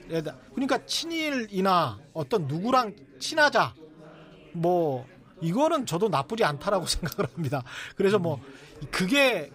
그러니까 친일이나 어떤 누구랑 친하자. 뭐 이거는 저도 나쁘지 않다라고 생각을 합니다. 그래서 뭐, 음. 그게